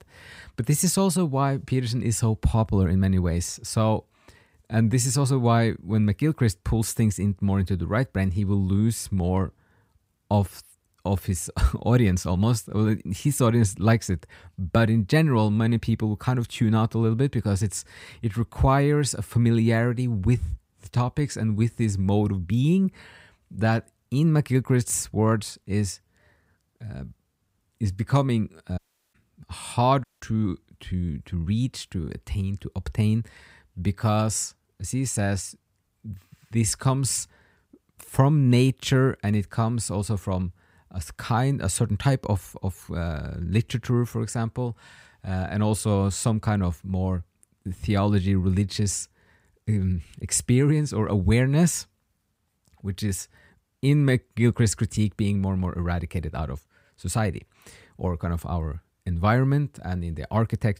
But this is also why Peterson is so popular in many ways. So, and this is also why when McGilchrist pulls things in more into the right brain, he will lose more of. of his audience almost well, his audience likes it, but in general, many people will kind of tune out a little bit because it's it requires a familiarity with the topics and with this mode of being that in mcgilchrist's words is uh, is becoming um, harder to to to reach to attain to obtain because as he says this comes from nature and it comes also from a kind a certain type of of uh, literature for example uh, and also some kind of more theology religious um, experience or awareness which is in mcgilchrist's critique being more and more eradicated out of society or kind of our environment and in the